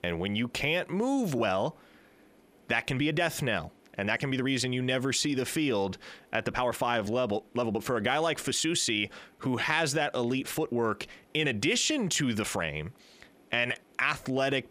And when you can't move well, that can be a death knell. And that can be the reason you never see the field at the power 5 level level but for a guy like Fasusi who has that elite footwork in addition to the frame an athletic